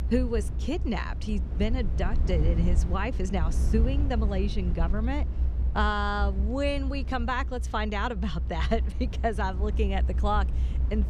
who was kidnapped. He's been abducted, and his wife is now suing the Malaysian government uh when we come back let's find out about that because i'm looking at the clock and